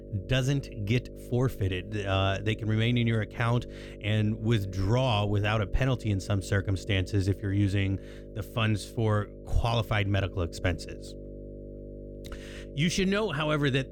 doesn't get forfeited. Uh, they can remain in your account and withdraw without a penalty in some circumstances if you're using the funds for qualified medical expenses. you should know, however, that